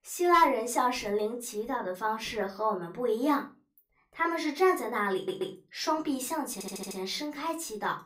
希腊人向神灵祈祷的方式和我们不一样，他们是站在那里，双臂向前伸开祈祷